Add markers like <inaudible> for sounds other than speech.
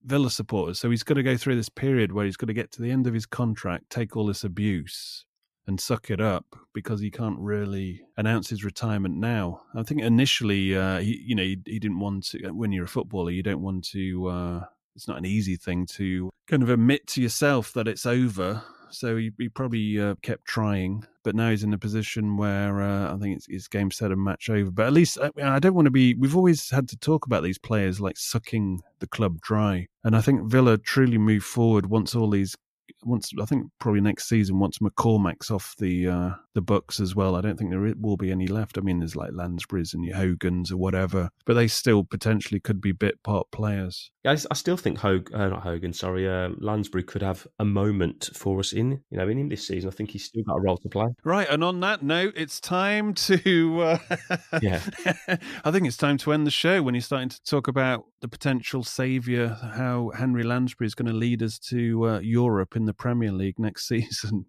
Villa supporters. So, he's got to go through this period where he's got to get to the end of his contract, take all this abuse and suck it up because he can't really announce his retirement now i think initially uh he, you know he, he didn't want to when you're a footballer you don't want to uh it's not an easy thing to kind of admit to yourself that it's over so he, he probably uh, kept trying but now he's in a position where uh, i think it's, it's game set a match over but at least I, I don't want to be we've always had to talk about these players like sucking the club dry and i think villa truly moved forward once all these once, i think probably next season, once mccormack's off the uh, the books as well. i don't think there will be any left. i mean, there's like lansbury's and your hogan's or whatever, but they still potentially could be bit part players. Yeah, I, I still think hogan, uh, not hogan sorry, uh, lansbury could have a moment for us in, you know, in him this season. i think he's still got a role to play. right. and on that note, it's time to, uh, <laughs> yeah, <laughs> i think it's time to end the show when he's starting to talk about the potential saviour, how henry lansbury is going to lead us to uh, europe. In in the Premier League next season.